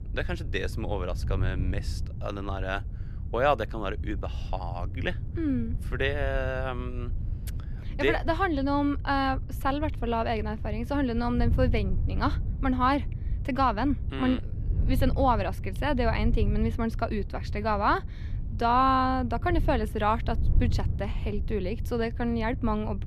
det er kanskje det som overrasker meg mest. Å ja, det kan være ubehagelig. Mm. For det, det, ja, for det, det handler noe om, Selv av egen erfaring, så handler det noe om den forventninga man har til gaven. Mm. Man, hvis en overraskelse, det er jo én ting, men hvis man skal utveksle gaver da, da kan det føles rart at budsjettet er helt ulikt. Så det kan hjelpe mange å på